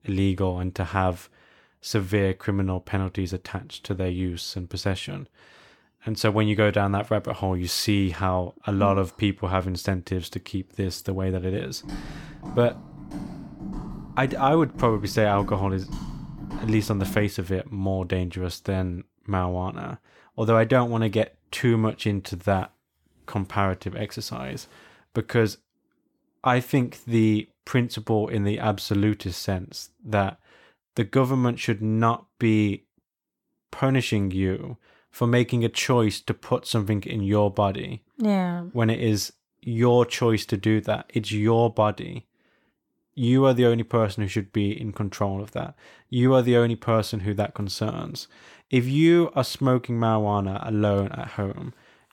illegal and to have severe criminal penalties attached to their use and possession and so, when you go down that rabbit hole, you see how a lot of people have incentives to keep this the way that it is. But I, I would probably say alcohol is, at least on the face of it, more dangerous than marijuana. Although I don't want to get too much into that comparative exercise, because I think the principle in the absolutist sense that the government should not be punishing you. For making a choice to put something in your body yeah. when it is your choice to do that, it's your body. You are the only person who should be in control of that. You are the only person who that concerns. If you are smoking marijuana alone at home,